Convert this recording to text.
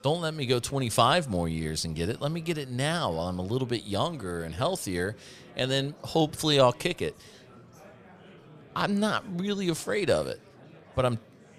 Don't let me go 25 more years and get it. Let me get it now while I'm a little bit younger and healthier, and then hopefully I'll kick it. I'm not really afraid of it, but I'm